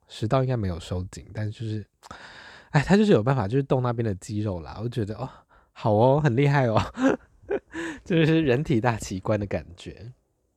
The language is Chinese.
食道应该没有收紧，但是就是，哎，他就是有办法，就是动那边的肌肉啦。我觉得哦，好哦，很厉害哦，就是人体大奇观的感觉